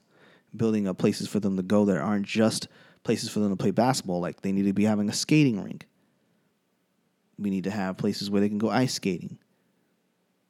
Building up places for them to go that aren't just places for them to play basketball. Like they need to be having a skating rink. We need to have places where they can go ice skating.